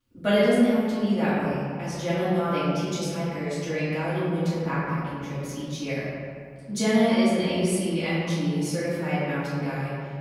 But it doesn't have to be that way, as Jenna Nodding teaches hikers during guided winter backpacking trips each year. Jenna is an ACMG certified mountain guide